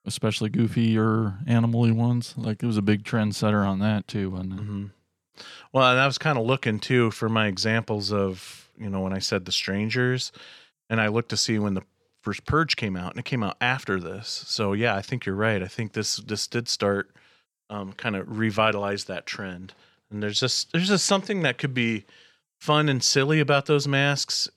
especially goofy or animal-y ones like it was a big trend setter on that too when mm-hmm. well and i was kind of looking too for my examples of you know when i said the strangers and i looked to see when the first purge came out and it came out after this so yeah i think you're right i think this this did start um kind of revitalize that trend and there's just there's just something that could be fun and silly about those masks,